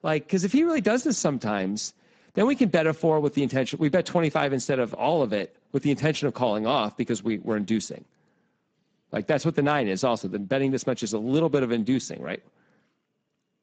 Like, because if he really does this sometimes, then we can bet a four with the intention. We bet 25 instead of all of it with the intention of calling off because we were inducing. Like, that's what the nine is also. Then betting this much is a little bit of inducing, right?